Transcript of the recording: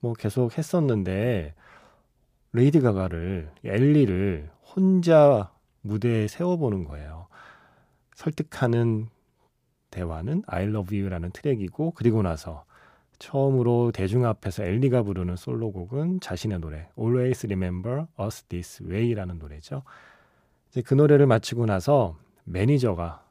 뭐 계속 했었는데, 레이디가가를, 엘리를 혼자 무대에 세워보는 거예요. 설득하는 대화는 I love you라는 트랙이고, 그리고 나서 처음으로 대중 앞에서 엘리가 부르는 솔로곡은 자신의 노래. Always remember us this way라는 노래죠. 그 노래를 마치고 나서 매니저가